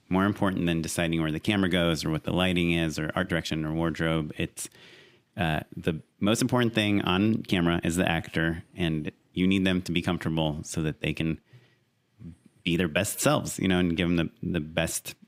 more important than deciding where the camera goes or what the lighting is or art direction or wardrobe it's uh, the most important thing on camera is the actor and you need them to be comfortable so that they can be their best selves, you know, and give them the the best